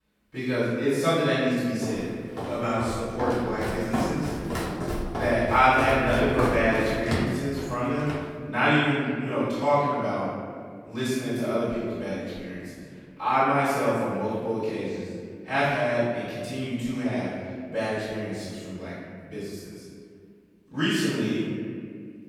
because it's something that needs to be said about supporting black businesses that I've had nothing but bad experiences from them not even, you know, talking about listening to other people's bad experiences. I myself on multiple occasions have had and continue to have bad experiences from black businesses. Recently,